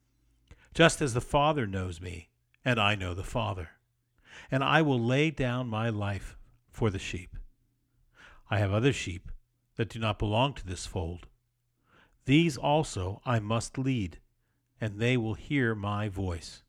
Just as the father knows me and I know the father. And I will lay down my life for the sheep. I have other sheep that do not belong to this fold. These also I must lead and they will hear my voice.